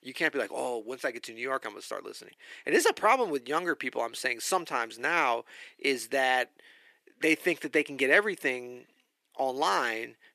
You can't be like, oh, once I get to New York, I'm gonna start listening. And it's a problem with younger people, I'm saying sometimes now, is that they think that they can get everything online